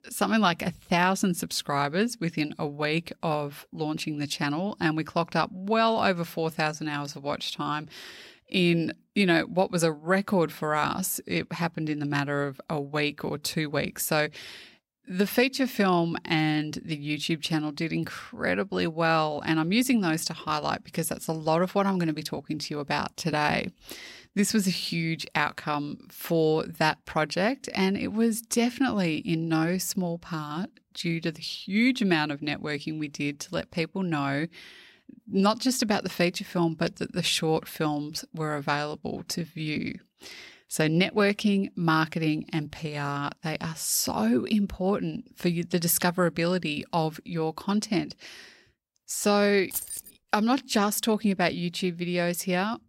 something like a thousand subscribers within a week of launching the channel. And we clocked up well over 4,000 hours of watch time. In you know, what was a record for us, it happened in the matter of a week or two weeks. So the feature film and the YouTube channel did incredibly well. And I'm using those to highlight because that's a lot of what I'm going to be talking to you about today. This was a huge outcome for that project, and it was definitely in no small part due to the huge amount of networking we did to let people know. Not just about the feature film, but that the short films were available to view. So, networking, marketing, and PR, they are so important for you, the discoverability of your content. So, I'm not just talking about YouTube videos here.